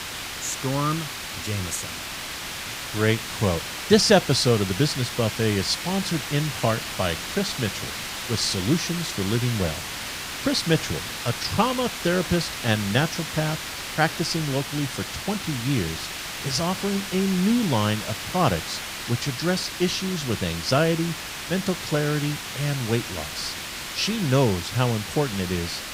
Storm Jameson. Great quote. This episode of the Business Buffet is sponsored in part by Chris Mitchell with Solutions for Living Well. Chris Mitchell, a trauma therapist and naturopath practicing locally for 20 years, is offering a new line of products which address issues with anxiety, mental clarity, and weight loss. She knows how important it is